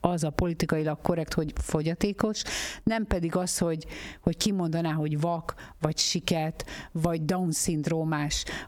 az a politikailag korrekt, hogy fogyatékos, nem pedig az, hogy, hogy kimondaná, hogy vak, vagy siket, vagy Down-szindrómás,